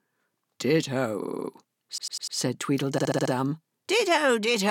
Ditto, said Tweedledum. Ditto,